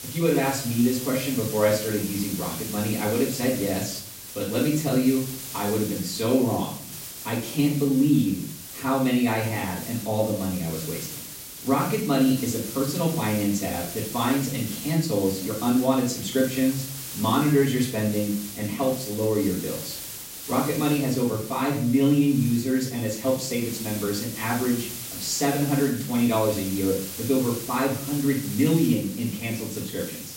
If you would have asked me this question before I started using Rocket Money, I would have said yes. But let me tell you, I would have been so wrong. I can't believe how many I had and all the money I was wasting. Rocket Money is a personal finance app that finds and cancels your unwanted subscriptions, monitors your spending, and helps lower your bills. Rocket Money has over five million users and has helped save its members an average of seven hundred and twenty dollars a year, with over five hundred million in canceled subscriptions.